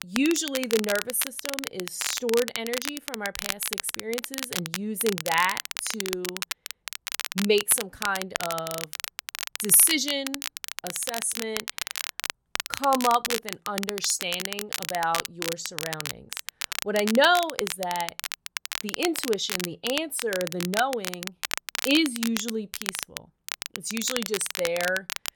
usually the nervous system is stored energy from our past experiences and using that to make some kind of decision assessment Come up with an understanding about your surroundings. What I know is that the intuition, the answer, the knowing is usually peaceful. It's usually just there